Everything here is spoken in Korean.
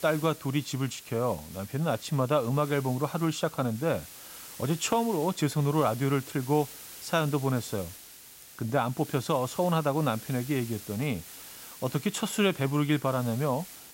둘이 집을 지켜요. 남편은 아침마다 음악 앨범으로 하루를 시작하는데... 어제 처음으로 제 손으로 라디오를 틀고 사연도 보냈어요. 근데 안 뽑혀서 서운하다고 남편에게 얘기했더니 어떻게 첫 술에 배부르길 바라냐며